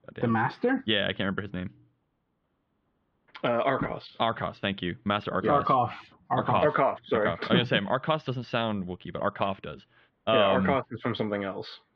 the master yeah i can't remember his name uh Arcos. Arkos, thank you. Master Arkos. Yeah, Arcos. Sorry. Ar-kof. I was gonna say Arcos doesn't sound Wookie, but Arcos does. Um, yeah, Arcos is from something else.